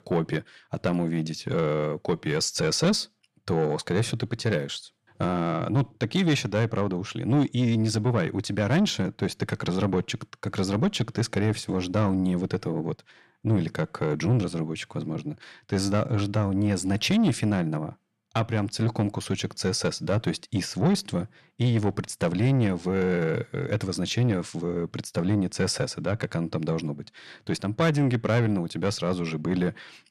копии, а там увидеть э, копии CSS, то, скорее всего, ты потеряешься. А, ну, такие вещи, да, и правда ушли. Ну и не забывай, у тебя раньше, то есть, ты как разработчик, как разработчик ты, скорее всего, ждал не вот этого вот, ну или как джун-разработчик, возможно, ты ждал не значения финального, а прям целиком кусочек CSS, да, то есть и свойства, и его представление в этого значения в представлении CSS, да, как оно там должно быть. То есть там паддинги правильно у тебя сразу же были